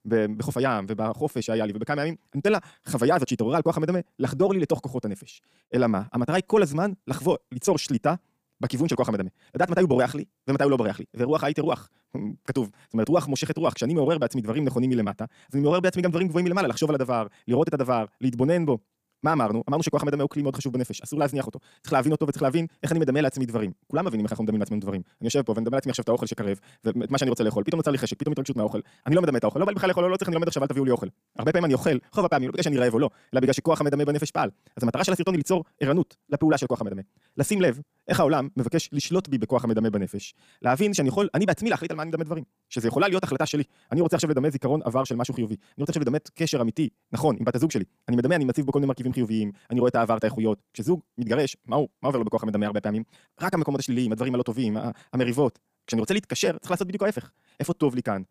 ב- בחוף הים ובחופש שהיה לי ובכמה ימים, אני נותן לה חוויה הזאת שהתעוררה על כוח המדמה לחדור לי לתוך כוחות הנפש. אלא מה? המטרה היא כל הזמן לחוות, ליצור שליטה. בכיוון של כוח המדמה. לדעת מתי הוא בורח לי ומתי הוא לא בורח לי. ורוח הייתה רוח, כתוב. זאת אומרת, רוח מושכת רוח. כשאני מעורר בעצמי דברים נכונים מלמטה, אז אני מעורר בעצמי גם דברים גבוהים מלמעלה, לחשוב על הדבר, לראות את הדבר, להתבונן בו. מה אמרנו? אמרנו שכוח המדמה הוא כלי מאוד חשוב בנפש, אסור להזניח אותו. צריך להבין אותו וצריך להבין איך אני מדמה לעצמי דברים. כולם מבינים איך אנחנו מדמיינים לעצמנו דברים. אני יושב פה ואני מדמי לעצמי עכשיו את האוכל שקרב ואת מה שאני רוצה לאכול. פתאום נוצר לי חשק, פתאום התרגשות מהאוכל. אני לא מדמה את האוכל, לא בא לי בכלל לאכול, לא צריך, אני לומד עכשיו, אל תביאו לי אוכל. הרבה פעמים אני אוכל חוב הפעמים, לא בגלל שאני רעב או לא, אלא בגלל שכוח המדמה בנפש פעל. אז המטרה של הסרטון היא ליצור ערנות לפעולה של כוח המדמה. לשים לב איך העולם מבקש לשלוט בי בכוח המדמה בנפש. להבין שאני יכול, אני בעצמי להחליט על מה אני מדמת דברים. שזה יכולה להיות החלטה שלי. אני רוצה עכשיו לדמת זיכרון עבר של משהו חיובי. אני רוצה עכשיו לדמת קשר אמיתי, נכון, עם בת הזוג שלי. אני מדמה, אני מציב בו כל מיני מרכיבים חיוביים, אני רואה את העבר, את האיכויות. כשזוג מתגרש, מה הוא, מה עובר לו בכוח המדמה הרבה פעמים? רק המקומות השליליים, הדברים הלא טובים, המריבות. כשאני רוצה להתקשר, צריך לעשות בדיוק ההפך. איפה טוב לי כאן